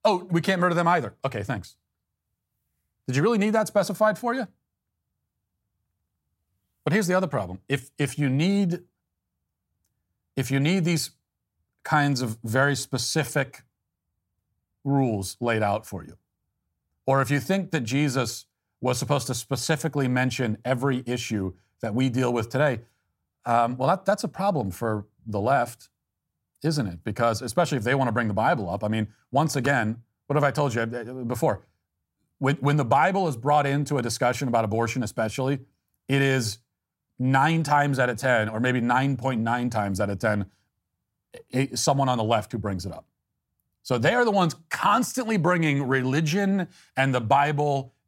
Oh, we can't murder them either." Okay, thanks. Did you really need that specified for you? But here's the other problem: if if you need if you need these kinds of very specific rules laid out for you, or if you think that Jesus was supposed to specifically mention every issue that we deal with today, um, well, that, that's a problem for the left, isn't it? Because, especially if they want to bring the Bible up, I mean, once again, what have I told you before? When the Bible is brought into a discussion about abortion, especially, it is Nine times out of 10, or maybe 9.9 times out of 10, someone on the left who brings it up. So they are the ones constantly bringing religion and the Bible